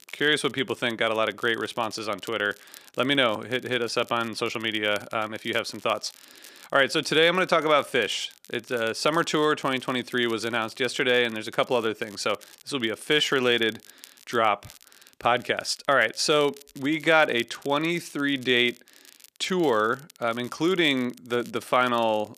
curious what people think. Got a lot of great responses on Twitter. Let me know. Hit, hit us up on social media um, if you have some thoughts. All right. So today I'm going to talk about fish. It's a summer tour 2023, was announced yesterday, and there's a couple other things. So this will be a fish related drop podcast. All right. So we got a 23 date tour, um, including the, the final